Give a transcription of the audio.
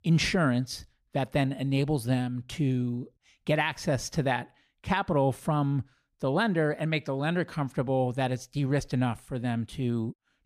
insurance that then enables them to get access to that capital from the lender and make the lender comfortable that it's de-risked enough for them to